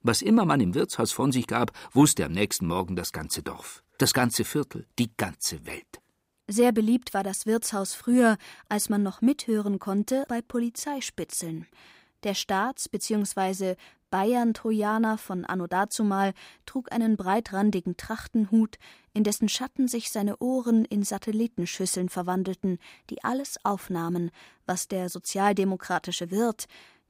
Was immer man im Wirtshaus von sich gab, wusste am nächsten Morgen das ganze Dorf, das ganze Viertel, die ganze Welt. Sehr beliebt war das Wirtshaus früher, als man noch mithören konnte, bei Polizeispitzeln. Der Staats- bzw. Bayern-Trojaner von Anno Dazumal trug einen breitrandigen Trachtenhut, in dessen Schatten sich seine Ohren in Satellitenschüsseln verwandelten, die alles aufnahmen, was der sozialdemokratische Wirt,